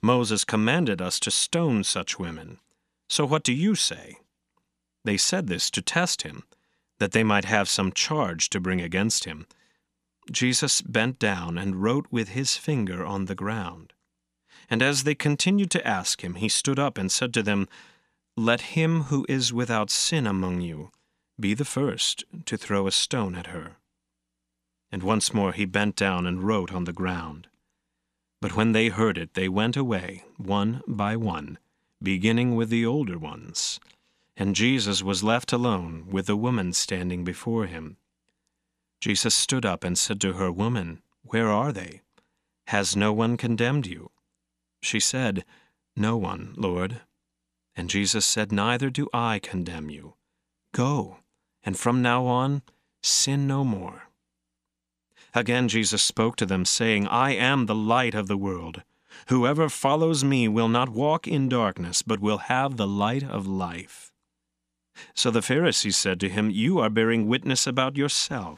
Moses commanded us to stone such women. So, what do you say? They said this to test him, that they might have some charge to bring against him. Jesus bent down and wrote with his finger on the ground. And as they continued to ask him, he stood up and said to them, Let him who is without sin among you be the first to throw a stone at her. And once more he bent down and wrote on the ground. But when they heard it, they went away, one by one, beginning with the older ones. And Jesus was left alone, with the woman standing before him. Jesus stood up and said to her, Woman, where are they? Has no one condemned you? She said, No one, Lord. And Jesus said, Neither do I condemn you. Go, and from now on sin no more. Again Jesus spoke to them, saying, I am the light of the world. Whoever follows me will not walk in darkness, but will have the light of life. So the Pharisees said to him, You are bearing witness about